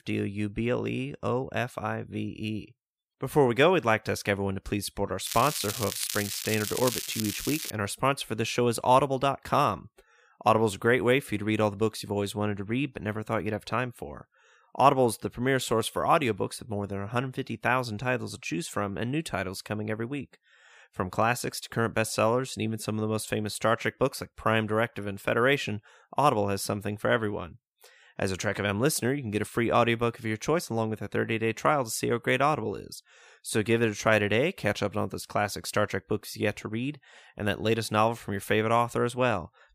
Before we go, we'd like to ask everyone to please support our sponsor, who helps bring Standard Orbit to you each week, and our sponsor for this show is Audible.com. Audible's a great way for you to read all the books you've always wanted to read but never thought you'd have time for audible is the premier source for audiobooks with more than 150,000 titles to choose from and new titles coming every week. from classics to current bestsellers and even some of the most famous star trek books like prime directive and federation, audible has something for everyone. as a trek fm listener, you can get a free audiobook of your choice along with a 30-day trial to see how great audible is. so give it a try today. catch up on all those classic star trek books you yet to read and that latest novel from your favorite author as well.